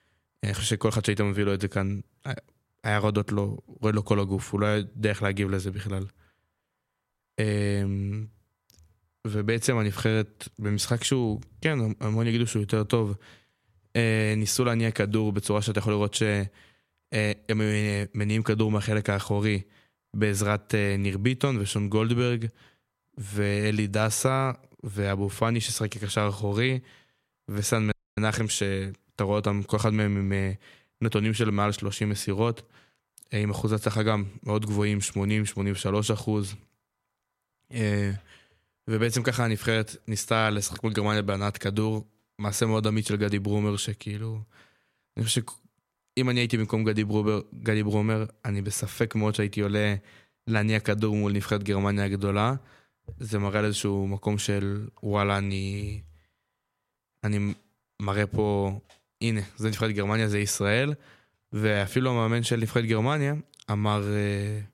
אני חושב שכל אחד שהיית מביא לו את זה כאן, היה רודות לו, רואה לו כל הגוף, הוא לא היה דרך להגיב לזה בכלל. אה, ובעצם הנבחרת, במשחק שהוא, כן, המון יגידו שהוא יותר טוב, ניסו להניע כדור בצורה שאתה יכול לראות שהם מניעים כדור מהחלק האחורי בעזרת ניר ביטון ושון גולדברג ואלי דסה ואבו פאני ששחקי כקשר אחורי וסן מנחם שאתה רואה אותם, כל אחד מהם עם נתונים של מעל 30 מסירות, עם אחוז הצלחה גם מאוד גבוהים, 80-83 אחוז. אה ובעצם ככה הנבחרת ניסתה לשחק מול גרמניה בהנעת כדור. מעשה מאוד אמית של גדי ברומר שכאילו... אני חושב שאם שכ... אני הייתי במקום גדי ברומר, גדי ברומר, אני בספק מאוד שהייתי עולה להניע כדור מול נבחרת גרמניה הגדולה. זה מראה לאיזשהו מקום של וואלה אני... אני מראה פה... הנה, זה נבחרת גרמניה זה ישראל. ואפילו המאמן של נבחרת גרמניה אמר